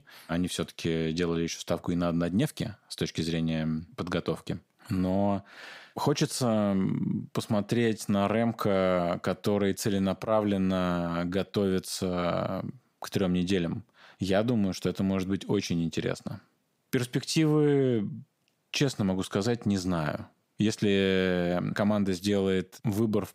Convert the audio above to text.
они все-таки делали еще ставку и на однодневки с точки зрения подготовки, но Хочется посмотреть на Рэмка, который целенаправленно готовится к трем неделям. Я думаю, что это может быть очень интересно. Перспективы, честно могу сказать, не знаю. Если команда сделает выбор в